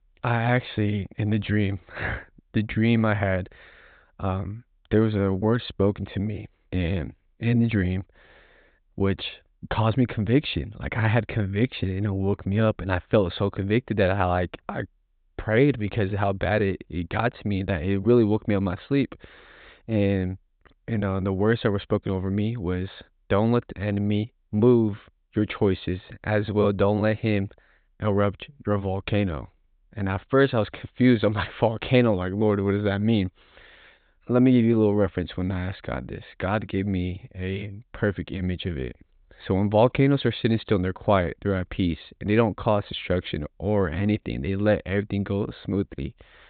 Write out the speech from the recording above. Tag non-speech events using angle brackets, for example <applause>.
I actually, in the dream, <laughs> the dream I had, um, there was a word spoken to me and in the dream which caused me conviction like I had conviction and it woke me up and I felt so convicted that I like I prayed because of how bad it, it got to me that it really woke me up in my sleep and you know the words that were spoken over me was don't let the enemy move your choices as well don't let him erupt your volcano and at first I was confused I'm like volcano like lord what does that mean let me give you a little reference when I ask God this. God gave me a perfect image of it. So when volcanoes are sitting still and they're quiet, they're at peace and they don't cause destruction or anything. They let everything go smoothly.